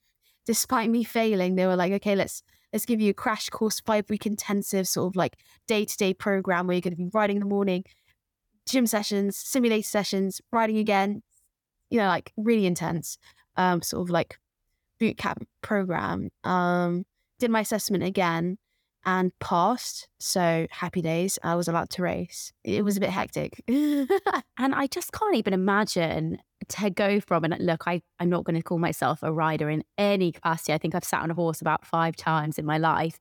despite me failing. They were like, okay, let's let's give you a crash course, five week intensive sort of like day to day program where you're going to be riding in the morning, gym sessions, simulator sessions, riding again, you know, like really intense um, sort of like boot camp program. Um, did my assessment again and past so happy days I was about to race it was a bit hectic and I just can't even imagine to go from and look I, I'm not going to call myself a rider in any capacity I think I've sat on a horse about five times in my life